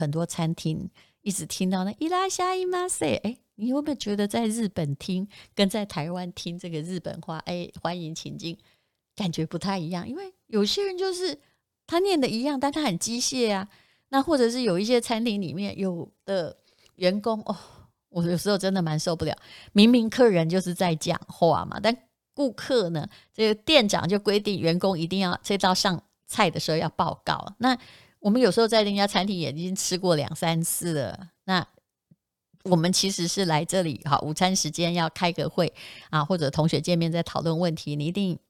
多餐厅，一直听到那伊拉夏伊马塞，哎，你有没有觉得在日本听跟在台湾听这个日本话，哎，欢迎请进，感觉不太一样？因为有些人就是他念的一样，但他很机械啊。那或者是有一些餐厅里面有的。员工哦，我有时候真的蛮受不了。明明客人就是在讲话嘛，但顾客呢，这个店长就规定员工一定要这道上菜的时候要报告。那我们有时候在人家餐厅也已经吃过两三次了。那我们其实是来这里好，午餐时间要开个会啊，或者同学见面在讨论问题，你一定